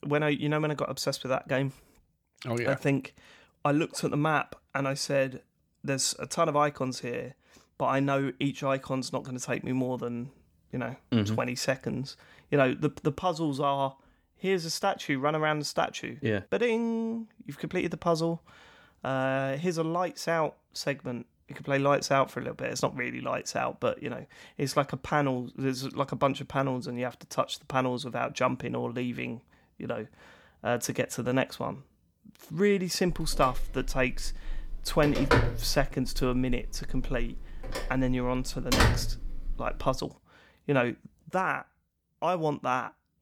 when I you know when I got obsessed with that game. Oh yeah, I think I looked at the map and I said there's a ton of icons here, but I know each icon's not going to take me more than. You know, mm-hmm. twenty seconds. You know, the the puzzles are here. Is a statue. Run around the statue. Yeah. in you've completed the puzzle. Uh, here is a lights out segment. You can play lights out for a little bit. It's not really lights out, but you know, it's like a panel. There is like a bunch of panels, and you have to touch the panels without jumping or leaving. You know, uh, to get to the next one. Really simple stuff that takes twenty seconds to a minute to complete, and then you are on to the next like puzzle. You know, that, I want that.